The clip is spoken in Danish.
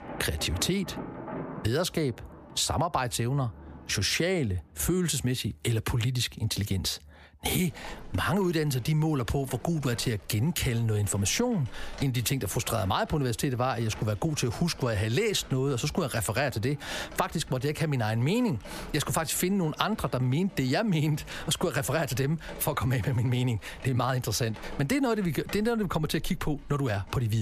kreativitet, lederskab, samarbejdsevner, sociale, følelsesmæssig eller politisk intelligens. Nej, mange uddannelser de måler på, hvor god du er til at genkalde noget information. En af de ting, der frustrerede mig på universitetet, var, at jeg skulle være god til at huske, hvor jeg havde læst noget, og så skulle jeg referere til det. Faktisk måtte jeg ikke have min egen mening. Jeg skulle faktisk finde nogle andre, der mente det, jeg mente, og skulle jeg referere til dem for at komme af med min mening. Det er meget interessant. Men det er noget, det, vi, det er noget det vi kommer til at kigge på, når du er på de